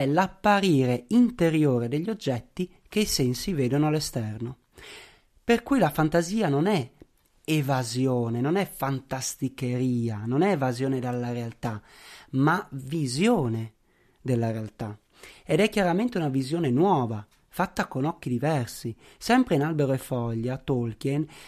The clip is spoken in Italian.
l'apparire interiore degli oggetti che i sensi vedono all'esterno. Per cui la fantasia non è evasione, non è fantasticheria, non è evasione dalla realtà, ma visione della realtà ed è chiaramente una visione nuova fatta con occhi diversi, sempre in albero e foglia, Tolkien